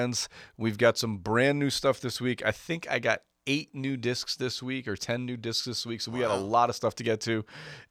We've got some brand new stuff this week. I think I got eight new discs this week or 10 new discs this week. So, we had wow. a lot of stuff to get to.